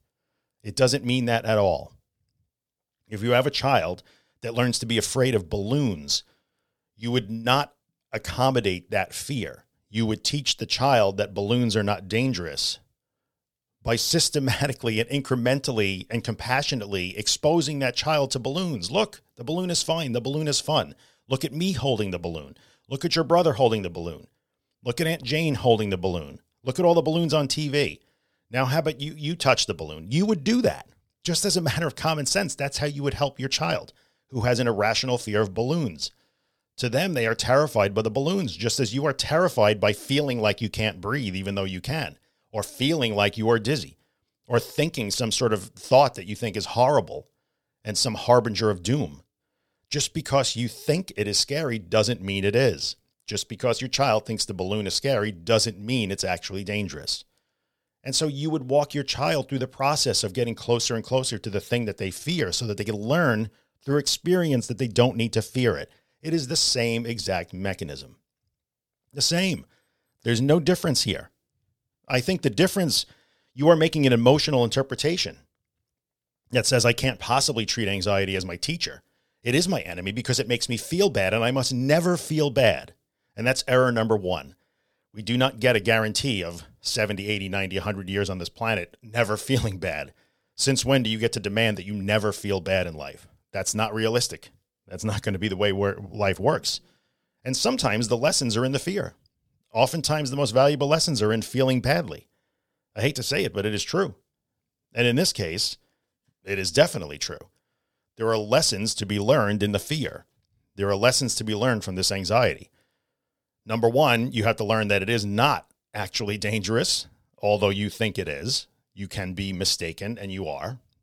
It doesn't mean that at all. If you have a child that learns to be afraid of balloons, you would not accommodate that fear. You would teach the child that balloons are not dangerous by systematically and incrementally and compassionately exposing that child to balloons. Look, the balloon is fine. The balloon is fun. Look at me holding the balloon. Look at your brother holding the balloon. Look at Aunt Jane holding the balloon. Look at all the balloons on TV. Now how about you you touch the balloon? You would do that. Just as a matter of common sense that's how you would help your child who has an irrational fear of balloons. To them they are terrified by the balloons just as you are terrified by feeling like you can't breathe even though you can or feeling like you are dizzy or thinking some sort of thought that you think is horrible and some harbinger of doom. Just because you think it is scary doesn't mean it is. Just because your child thinks the balloon is scary doesn't mean it's actually dangerous. And so you would walk your child through the process of getting closer and closer to the thing that they fear so that they can learn through experience that they don't need to fear it. It is the same exact mechanism. The same. There's no difference here. I think the difference, you are making an emotional interpretation that says, I can't possibly treat anxiety as my teacher. It is my enemy because it makes me feel bad and I must never feel bad. And that's error number one. We do not get a guarantee of 70, 80, 90, 100 years on this planet never feeling bad. Since when do you get to demand that you never feel bad in life? That's not realistic. That's not going to be the way where life works. And sometimes the lessons are in the fear. Oftentimes the most valuable lessons are in feeling badly. I hate to say it, but it is true. And in this case, it is definitely true there are lessons to be learned in the fear there are lessons to be learned from this anxiety number 1 you have to learn that it is not actually dangerous although you think it is you can be mistaken and you are